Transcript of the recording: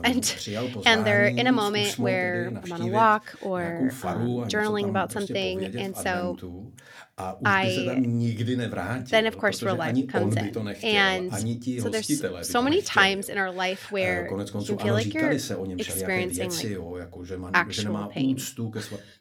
and and they're in a moment where i'm on a walk or um, journaling about something and so i then of course real life comes in and so there's so many times in our life where you can feel like you're experiencing like actual pain